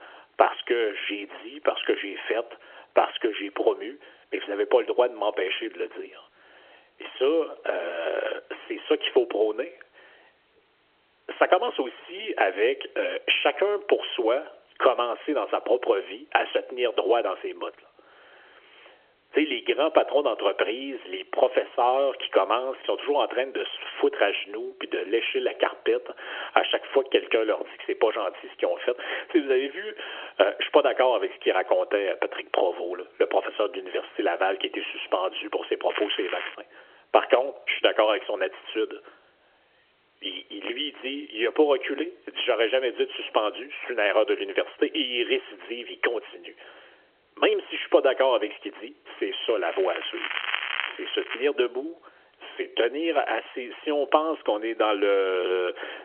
parce que j'ai dit, parce que j'ai fait. Parce que j'ai promu, mais vous n'avez pas le droit de m'empêcher de le dire. Et ça, euh, c'est ça qu'il faut prôner. Ça commence aussi avec euh, chacun pour soi, commencer dans sa propre vie à se tenir droit dans ses bottes. Les grands patrons d'entreprise, les professeurs qui commencent, qui sont toujours en train de se foutre à genoux et de lécher la carpette à chaque fois que quelqu'un leur dit que c'est pas gentil ce qu'ils ont fait. T'sais, vous avez vu. Euh, je ne suis pas d'accord avec ce qu'il racontait Patrick Provo, là, le professeur de l'université Laval, qui a été suspendu pour ses propos sur les vaccins. Par contre, je suis d'accord avec son attitude. Il, il, lui, Il dit, il n'a a pas reculé, il dit, j'aurais jamais dû être suspendu, c'est une erreur de l'université, et il récidive, il continue. Même si je ne suis pas d'accord avec ce qu'il dit, c'est ça la voie à suivre. C'est se tenir debout, c'est tenir à Si on pense qu'on est dans le... le